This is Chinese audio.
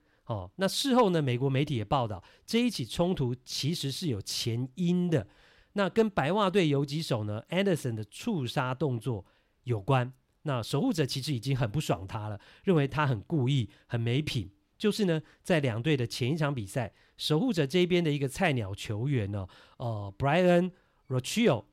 ？哦，那事后呢，美国媒体也报道，这一起冲突其实是有前因的。那跟白袜队游击手呢，Anderson 的触杀动作。有关那守护者其实已经很不爽他了，认为他很故意、很没品。就是呢，在两队的前一场比赛，守护者这边的一个菜鸟球员呢、哦，呃，Brian r o c h i o